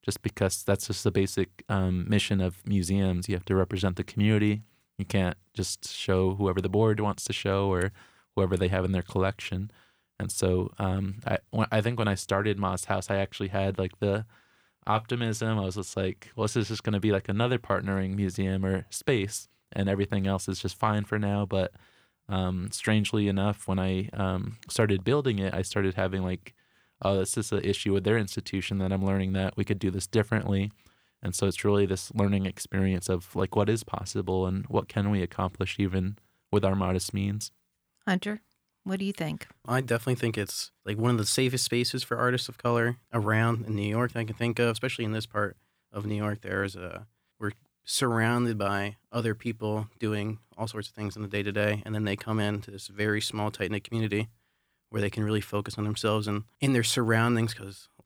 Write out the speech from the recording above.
just because that's just the basic um, mission of museums. You have to represent the community. You can't just show whoever the board wants to show or whoever they have in their collection. And so, um, I, when, I think when I started Moss House, I actually had like the optimism. I was just like, "Well, this is just going to be like another partnering museum or space, and everything else is just fine for now." But um, strangely enough, when I um, started building it, I started having like. Uh, this is an issue with their institution that I'm learning that we could do this differently. And so it's really this learning experience of like what is possible and what can we accomplish even with our modest means. Hunter, what do you think? I definitely think it's like one of the safest spaces for artists of color around in New York that I can think of, especially in this part of New York. There is a we're surrounded by other people doing all sorts of things in the day to day. And then they come into this very small, tight knit community. Where they can really focus on themselves and in their surroundings, because